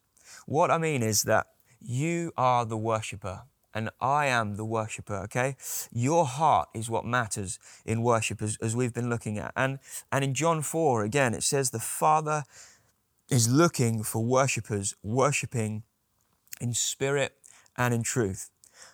What I mean is that you are the worshiper, and I am the worshiper. Okay, your heart is what matters in worship, as, as we've been looking at. And and in John four again, it says the Father is looking for worshippers, worshiping in spirit and in truth.